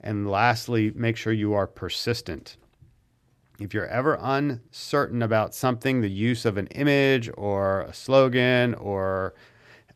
And lastly, make sure you are persistent. If you're ever uncertain about something, the use of an image or a slogan or